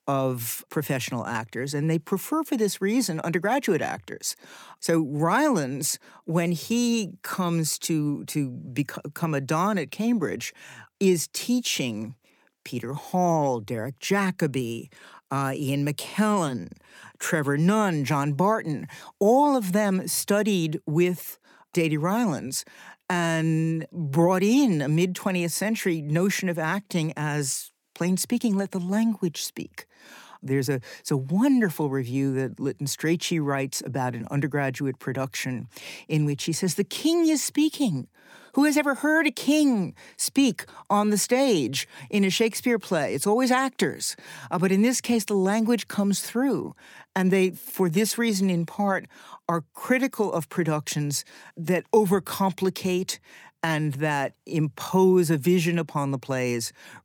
of professional actors, and they prefer for this reason undergraduate actors. So, Rylands, when he comes to, to become a Don at Cambridge, is teaching Peter Hall, Derek Jacobi, uh, Ian McKellen, Trevor Nunn, John Barton, all of them studied with Dady Rylands. And brought in a mid 20th century notion of acting as plain speaking, let the language speak there's a, it's a wonderful review that lytton strachey writes about an undergraduate production in which he says the king is speaking. who has ever heard a king speak on the stage in a shakespeare play? it's always actors. Uh, but in this case, the language comes through. and they, for this reason in part, are critical of productions that overcomplicate and that impose a vision upon the plays